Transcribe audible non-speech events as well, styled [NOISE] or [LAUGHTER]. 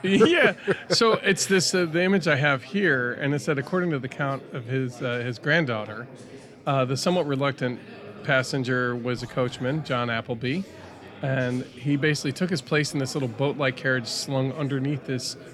[LAUGHS] yeah. So it's this uh, the image I have here, and it said according to the count of his uh, his granddaughter, uh, the somewhat reluctant passenger was a coachman, John Appleby, and he basically took his place in this little boat like carriage slung underneath this